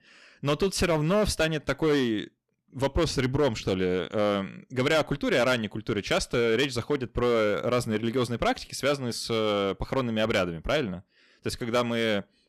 но тут все равно встанет такой вопрос с ребром, что ли. Говоря о культуре, о ранней культуре, часто речь заходит про разные религиозные практики, связанные с похоронными обрядами, правильно? То есть когда мы